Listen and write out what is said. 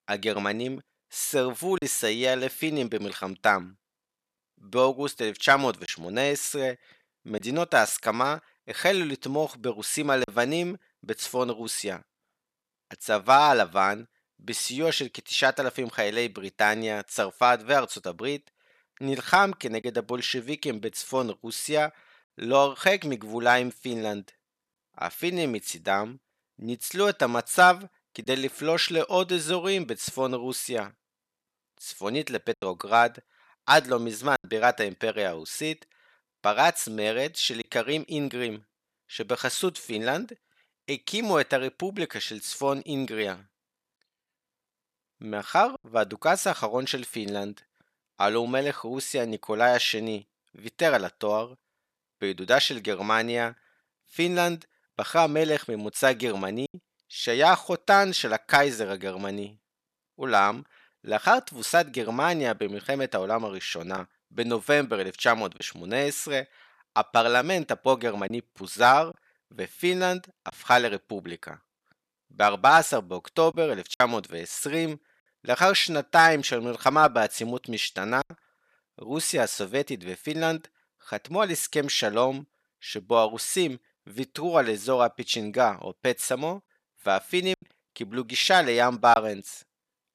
הגרמנים סירבו לסייע לפינים במלחמתם. באוגוסט 1918, מדינות ההסכמה החלו לתמוך ברוסים הלבנים בצפון רוסיה. הצבא הלבן בסיוע של כ-9,000 חיילי בריטניה, צרפת וארצות הברית, נלחם כנגד הבולשוויקים בצפון רוסיה, לא הרחק מגבולה עם פינלנד. הפינים מצידם, ניצלו את המצב כדי לפלוש לעוד אזורים בצפון רוסיה. צפונית לפטרוגרד, עד לא מזמן בירת האימפריה הרוסית, פרץ מרד של איכרים אינגרים, שבחסות פינלנד, הקימו את הרפובליקה של צפון אינגריה. מאחר והדוכס האחרון של פינלנד, הלאומלך רוסיה ניקולאי השני, ויתר על התואר, בעידודה של גרמניה, פינלנד בחרה מלך ממוצא גרמני שהיה החותן של הקייזר הגרמני. אולם, לאחר תבוסת גרמניה במלחמת העולם הראשונה, בנובמבר 1918, הפרלמנט הפרו-גרמני פוזר, ופינלנד הפכה לרפובליקה. ב-14 באוקטובר 1920, לאחר שנתיים של מלחמה בעצימות משתנה, רוסיה הסובייטית ופינלנד חתמו על הסכם שלום שבו הרוסים ויתרו על אזור הפיצ'ינגה או פצ'מו והפינים קיבלו גישה לים בארנס.